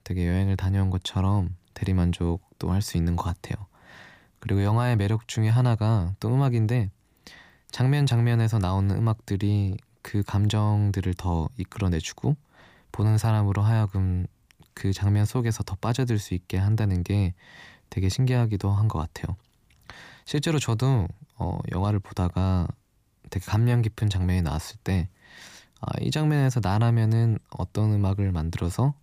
되게 여행을 다녀온 것처럼 대리만족도 할수 있는 것 같아요. 그리고 영화의 매력 중에 하나가 또 음악인데, 장면 장면에서 나오는 음악들이 그 감정들을 더 이끌어 내주고 보는 사람으로 하여금 그 장면 속에서 더 빠져들 수 있게 한다는 게 되게 신기하기도 한것 같아요. 실제로 저도 어, 영화를 보다가 되게 감명 깊은 장면이 나왔을 때이 아, 장면에서 나라면은 어떤 음악을 만들어서